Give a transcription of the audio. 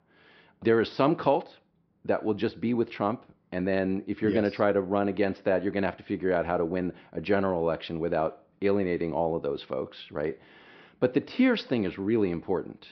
There is some cult that will just be with Trump. And then if you're yes. gonna try to run against that, you're gonna have to figure out how to win a general election without alienating all of those folks, right? But the tears thing is really important.